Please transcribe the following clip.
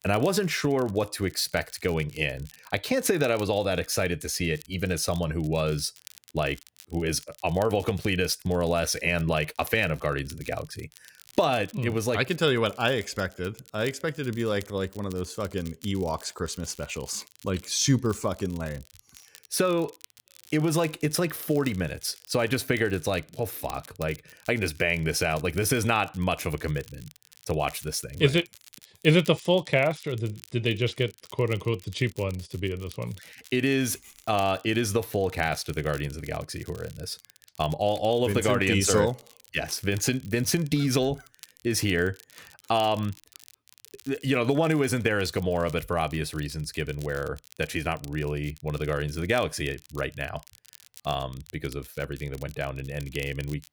and I wasn't sure what to expect going in I can't say that I was all that excited to see it even as someone who was like who is a Marvel completist more or less and like a fan of Guardians of the Galaxy but mm. it was like I can tell you what I expected I expected it to be like like one of those fucking Ewoks Christmas specials like super fucking lame so it was like it's like 40 minutes so i just figured it's like well fuck like i can just bang this out like this is not much of a commitment to watch this thing is like, it is it the full cast or the, did they just get quote unquote the cheap ones to be in this one it is uh it is the full cast of the guardians of the galaxy who are in this um all, all of vincent the guardians diesel. are. yes vincent vincent diesel is here um you know the one who isn't there is gamora but for obvious reasons given where that she's not really one of the guardians of the galaxy right now um, because of everything that went down in endgame and we